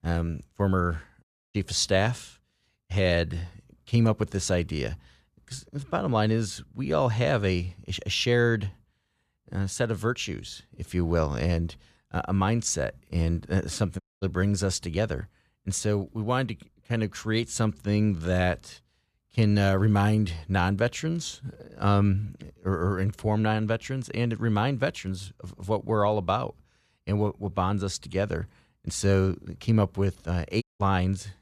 um, former Chief of Staff, had came up with this idea. The bottom line is, we all have a, a shared uh, set of virtues, if you will, and uh, a mindset, and uh, something really brings us together. And so, we wanted to kind of create something that. Can uh, remind non veterans um, or, or inform non veterans and remind veterans of, of what we're all about and what, what bonds us together. And so, it came up with uh, eight lines